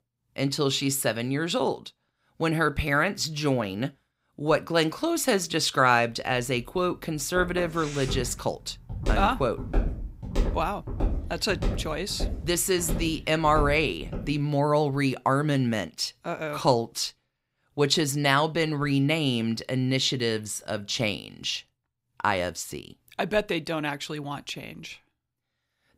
until she's seven years old when her parents join what Glenn Close has described as a quote, conservative religious cult, unquote. Uh, wow, that's a choice. This is the MRA, the moral rearmament Uh-oh. cult. Which has now been renamed Initiatives of Change, IFC. I bet they don't actually want change.